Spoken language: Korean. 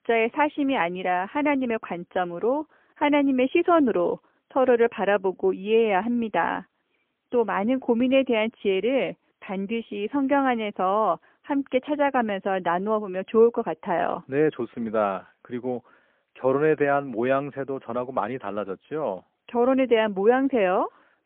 사심이 아니라 하나님의 관점으로 하나님의 시선으로 서로를 바라보고 이해해야 합니다. 또 많은 고민에 대한 지혜를 반드시 성경 안에서 함께 찾아가면서 나누어 보면 좋을 것 같아요. 네, 좋습니다. 그리고 결혼에 대한 모양새도 전하고 많이 달라졌지요. 결혼에 대한 모양새요?